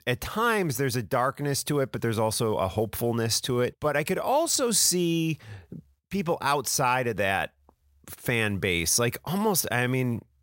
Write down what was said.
at times there's a darkness to it, but there's also a hopefulness to it. But I could also see people outside of that fan base, like almost I mean